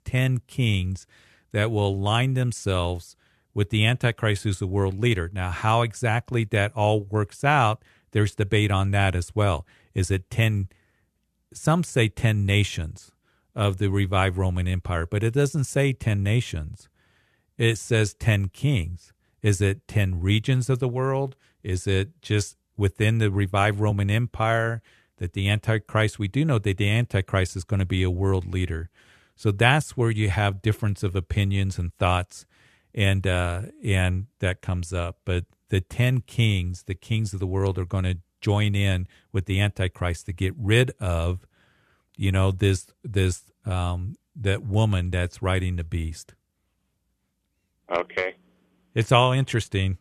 10 kings that will align themselves with the Antichrist, who's the world leader. Now, how exactly that all works out, there's debate on that as well. Is it 10? Some say 10 nations of the revived Roman Empire, but it doesn't say 10 nations. It says ten kings. Is it ten regions of the world? Is it just within the revived Roman Empire that the Antichrist, we do know that the Antichrist is going to be a world leader. So that's where you have difference of opinions and thoughts and, uh, and that comes up. But the ten kings, the kings of the world, are going to join in with the Antichrist to get rid of you know this, this, um, that woman that's riding the beast. Okay. It's all interesting.